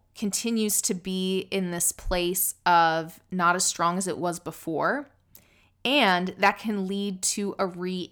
continues to be in this place of not as strong as it was before. And that can lead to a re